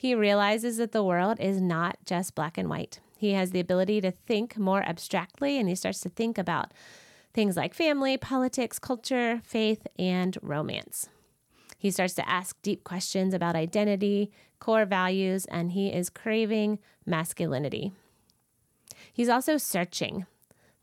he realizes that the world is not just black and white. He has the ability to think more abstractly and he starts to think about. Things like family, politics, culture, faith, and romance. He starts to ask deep questions about identity, core values, and he is craving masculinity. He's also searching.